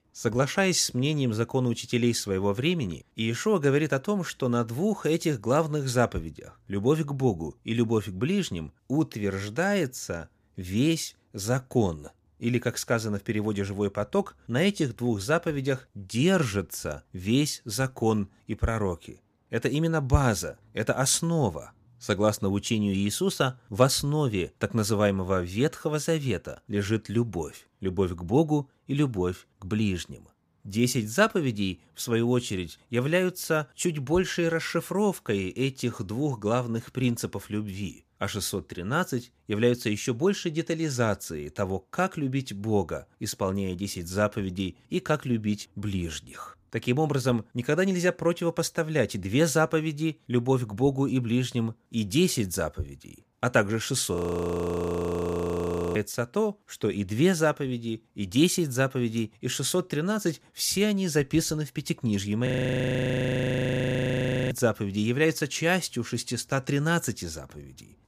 Соглашаясь с мнением закона учителей своего времени, Иешуа говорит о том, что на двух этих главных заповедях, любовь к Богу и любовь к ближним, утверждается весь закон, или, как сказано в переводе «Живой поток», на этих двух заповедях держится весь закон и пророки. Это именно база, это основа. Согласно учению Иисуса, в основе так называемого Ветхого Завета лежит любовь, любовь к Богу и любовь к ближнему. Десять заповедей, в свою очередь, являются чуть большей расшифровкой этих двух главных принципов любви, а 613 являются еще большей детализацией того, как любить Бога, исполняя десять заповедей и как любить ближних. Таким образом, никогда нельзя противопоставлять две заповеди ⁇ любовь к Богу и ближним и 10 заповедей, а также 613. является то, что и две заповеди, и десять заповедей, и 613 все они записаны в Пятикнижье Моисея. десять заповедей являются частью 613 заповедей.